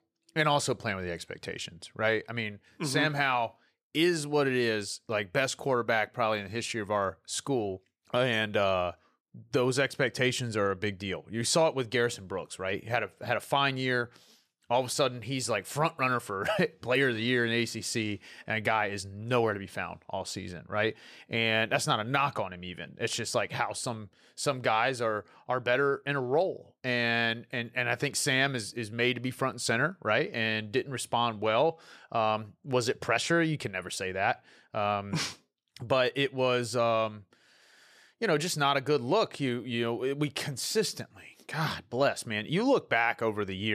and also playing with the expectations, right? I mean, mm-hmm. Sam Howe is what it is, like best quarterback probably in the history of our school. And uh, those expectations are a big deal. You saw it with Garrison Brooks, right? He had a had a fine year. All of a sudden, he's like front runner for Player of the Year in the ACC, and a guy is nowhere to be found all season, right? And that's not a knock on him, even. It's just like how some some guys are are better in a role, and and and I think Sam is is made to be front and center, right? And didn't respond well. Um, was it pressure? You can never say that. Um, but it was, um, you know, just not a good look. You you know, it, we consistently. God bless, man. You look back over the